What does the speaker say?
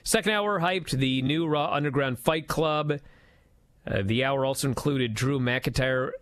Second hour hyped the new Raw Underground Fight Club. Uh, the hour also included Drew McIntyre